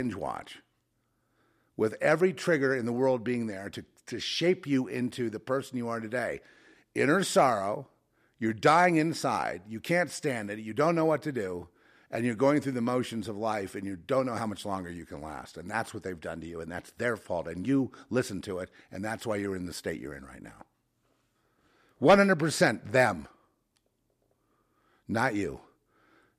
watch with every trigger in the world being there to, to shape you into the person you are today. Inner sorrow, you're dying inside, you can't stand it, you don't know what to do. And you're going through the motions of life and you don't know how much longer you can last. And that's what they've done to you and that's their fault. And you listen to it and that's why you're in the state you're in right now. 100% them, not you.